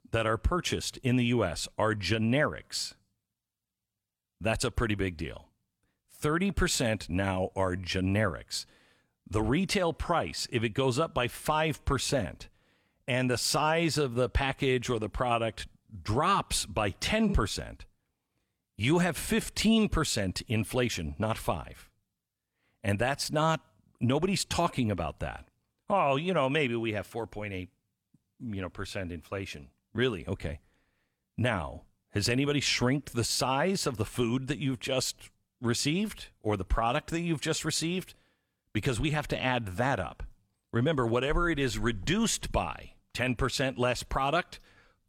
that are purchased in the US are generics, that's a pretty big deal. 30% now are generics. The retail price if it goes up by 5% and the size of the package or the product drops by 10%, you have 15% inflation, not 5. And that's not nobody's talking about that. Oh, you know, maybe we have four point eight, you know, percent inflation. Really? Okay. Now, has anybody shrinked the size of the food that you've just received, or the product that you've just received? Because we have to add that up. Remember, whatever it is reduced by ten percent less product,